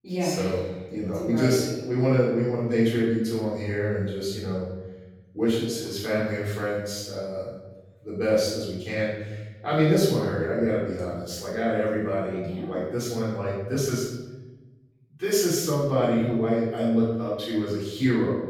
yeah so you know it's we just difficult. we want to we want to pay tribute to him here and just you know wishes his family and friends uh the best as we can i mean this one hurt i got to be honest like out of everybody yeah. like this one like this is this is somebody who I, I looked up to as a hero